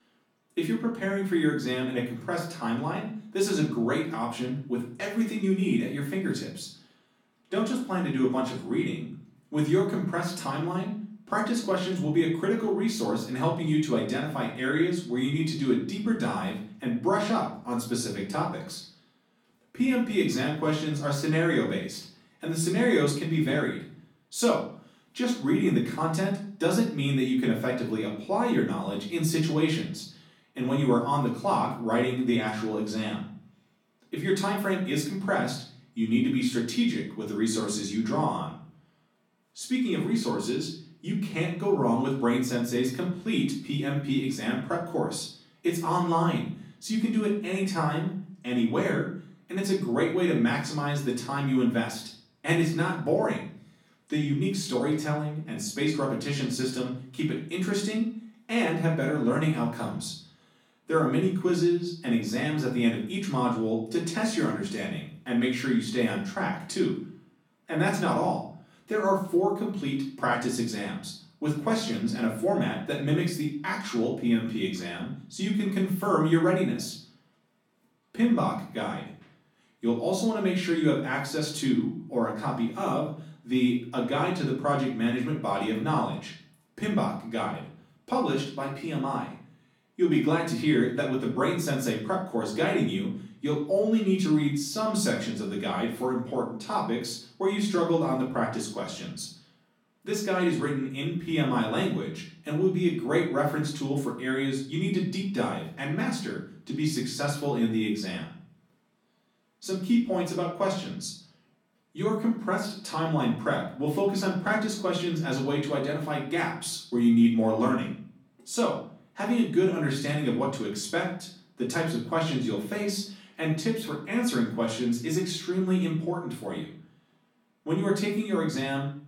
If you're preparing for your exam in a compressed timeline, this is a great option with everything you need at your fingertips. Don't just plan to do a bunch of reading. With your compressed timeline, Practice questions will be a critical resource in helping you to identify areas where you need to do a deeper dive and brush up on specific topics. PMP exam questions are scenario based, and the scenarios can be varied. So, just reading the content doesn't mean that you can effectively apply your knowledge in situations and when you are on the clock writing the actual exam. If your time frame is compressed, you need to be strategic with the resources you draw on. Speaking of resources, you can't go wrong with Brain Sensei's complete PMP exam prep course. It's online, so you can do it anytime, anywhere, and it's a great way to maximize the time you invest. And it's not boring. The unique storytelling and spaced repetition system keep it interesting and have better learning outcomes. There are many quizzes and exams at the end of each module to test your understanding and make sure you stay on track, too. And that's not all there are four complete practice exams with questions and a format that mimics the actual pmp exam so you can confirm your readiness pmbok guide you'll also want to make sure you have access to or a copy of the a guide to the project management body of knowledge pmbok guide published by pmi You'll be glad to hear that with the Brain Sensei Prep course guiding you, you'll only need to read some sections of the guide for important topics where you struggled on the practice questions. This guide is written in PMI language and will be a great reference tool for areas you need to deep dive and master to be successful in the exam. Some key points about questions Your compressed timeline prep will focus on practice questions as a way to identify gaps where you need more learning. So, Having a good understanding of what to expect, the types of questions you'll face, and tips for answering questions is extremely important for you. When you are taking your exam,